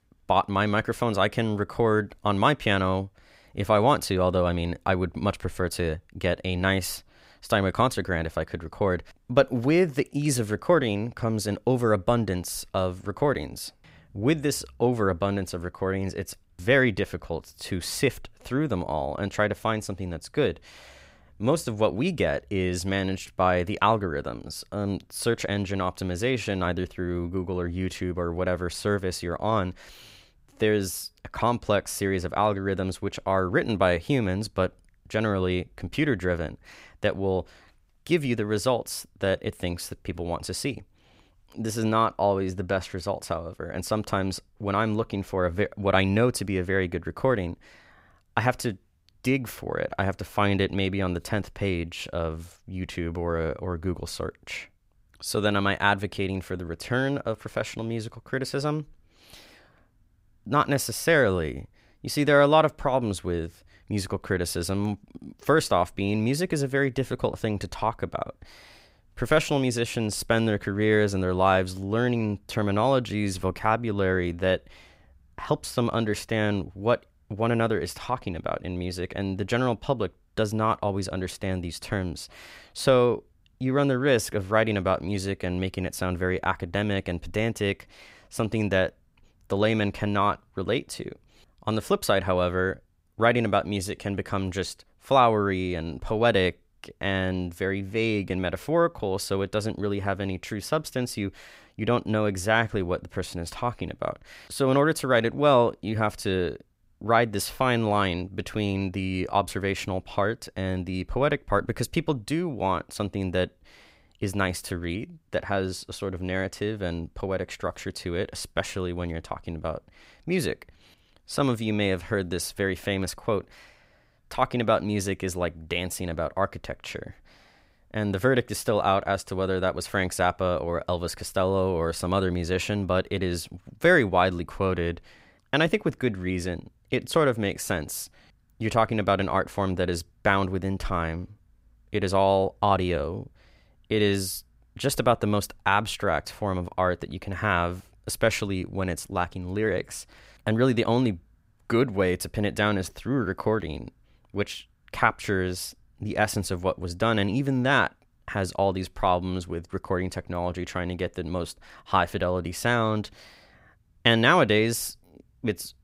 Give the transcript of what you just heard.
bought my microphones i can record on my piano if i want to although i mean i would much prefer to get a nice steinway concert grand if i could record but with the ease of recording comes an overabundance of recordings with this overabundance of recordings it's very difficult to sift through them all and try to find something that's good most of what we get is managed by the algorithms um search engine optimization either through Google or YouTube or whatever service you're on there's a complex series of algorithms which are written by humans but generally computer driven that will give you the results that it thinks that people want to see this is not always the best results however and sometimes when i'm looking for a ve- what i know to be a very good recording i have to Dig for it. I have to find it maybe on the 10th page of YouTube or, a, or a Google search. So then am I advocating for the return of professional musical criticism? Not necessarily. You see, there are a lot of problems with musical criticism. First off, being music is a very difficult thing to talk about. Professional musicians spend their careers and their lives learning terminologies, vocabulary that helps them understand what one another is talking about in music and the general public does not always understand these terms. So you run the risk of writing about music and making it sound very academic and pedantic, something that the layman cannot relate to. On the flip side, however, writing about music can become just flowery and poetic and very vague and metaphorical so it doesn't really have any true substance you you don't know exactly what the person is talking about. So in order to write it well, you have to Ride this fine line between the observational part and the poetic part because people do want something that is nice to read, that has a sort of narrative and poetic structure to it, especially when you're talking about music. Some of you may have heard this very famous quote talking about music is like dancing about architecture. And the verdict is still out as to whether that was Frank Zappa or Elvis Costello or some other musician, but it is very widely quoted. And I think with good reason, it sort of makes sense. You're talking about an art form that is bound within time. It is all audio. It is just about the most abstract form of art that you can have, especially when it's lacking lyrics. And really, the only good way to pin it down is through recording, which captures the essence of what was done. And even that has all these problems with recording technology, trying to get the most high fidelity sound. And nowadays, it's